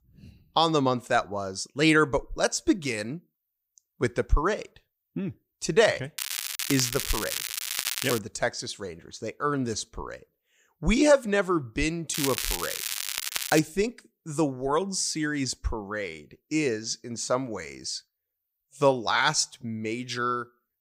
on the month that was later but let's begin with the parade hmm. today okay. is the parade yep. for the texas rangers they earned this parade we have never been to a parade i think the world series parade is in some ways the last major